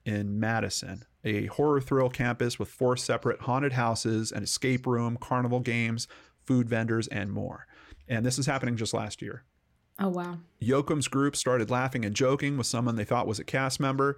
in Madison. A horror thrill campus with four separate haunted houses, an escape room, carnival games, food vendors, and more. And this is happening just last year. Oh, wow. Yoakum's group started laughing and joking with someone they thought was a cast member.